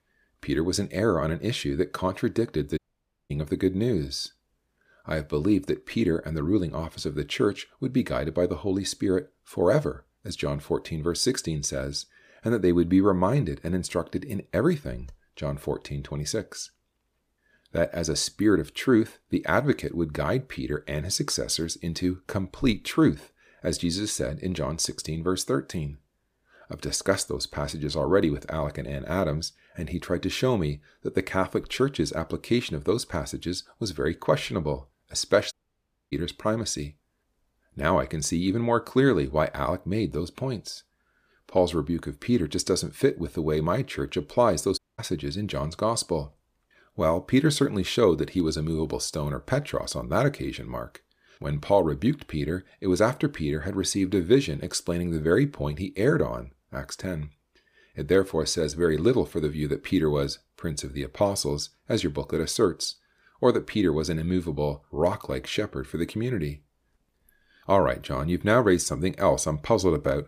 Peter was an error on an issue that contradicted the meaning of the good news. I have believed that Peter and the ruling office of the Church would be guided by the Holy Spirit forever, as John 14, verse 16 says, and that they would be reminded and instructed in everything, John 14, 26. That as a spirit of truth, the Advocate would guide Peter and his successors into complete truth, as Jesus said in John 16, verse 13. I've discussed those passages already with Alec and Ann Adams, and he tried to show me that the Catholic Church's application of those passages was very questionable." Especially Peter's primacy. Now I can see even more clearly why Alec made those points. Paul's rebuke of Peter just doesn't fit with the way my church applies those passages in John's Gospel. Well, Peter certainly showed that he was a movable stone or Petros on that occasion, Mark. When Paul rebuked Peter, it was after Peter had received a vision explaining the very point he erred on, Acts 10. It therefore says very little for the view that Peter was Prince of the Apostles, as your booklet asserts. Or that Peter was an immovable, rock like shepherd for the community. All right, John, you've now raised something else I'm puzzled about